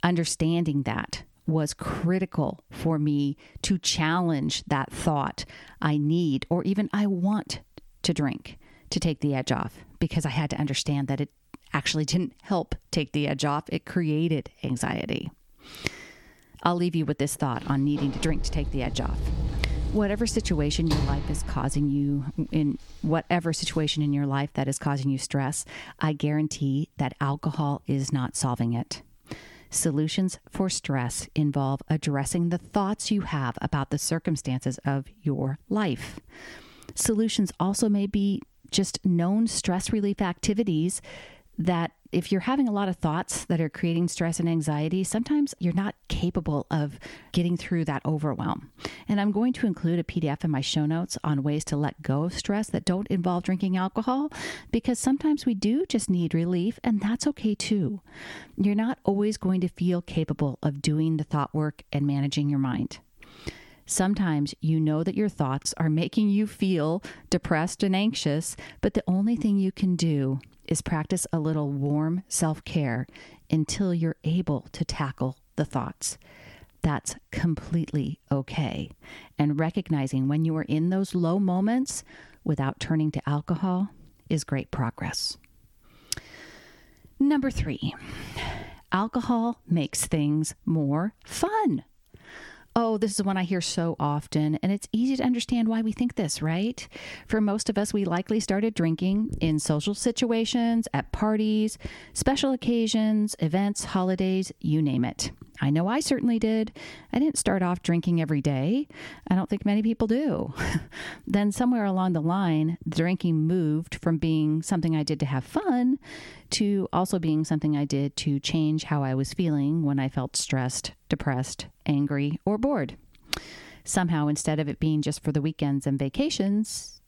Understanding that was critical for me to challenge that thought. I need, or even I want to drink to take the edge off because I had to understand that it actually didn't help take the edge off. It created anxiety. I'll leave you with this thought on needing to drink to take the edge off. Whatever situation your life is causing you, in whatever situation in your life that is causing you stress, I guarantee that alcohol is not solving it. Solutions for stress involve addressing the thoughts you have about the circumstances of your life. Solutions also may be just known stress relief activities. That, if you're having a lot of thoughts that are creating stress and anxiety, sometimes you're not capable of getting through that overwhelm. And I'm going to include a PDF in my show notes on ways to let go of stress that don't involve drinking alcohol because sometimes we do just need relief, and that's okay too. You're not always going to feel capable of doing the thought work and managing your mind. Sometimes you know that your thoughts are making you feel depressed and anxious, but the only thing you can do is practice a little warm self care until you're able to tackle the thoughts. That's completely okay. And recognizing when you are in those low moments without turning to alcohol is great progress. Number three. Alcohol makes things more fun. Oh, this is one I hear so often, and it's easy to understand why we think this, right? For most of us, we likely started drinking in social situations, at parties, special occasions, events, holidays, you name it. I know I certainly did. I didn't start off drinking every day. I don't think many people do. then, somewhere along the line, the drinking moved from being something I did to have fun. To also being something I did to change how I was feeling when I felt stressed, depressed, angry, or bored. Somehow, instead of it being just for the weekends and vacations,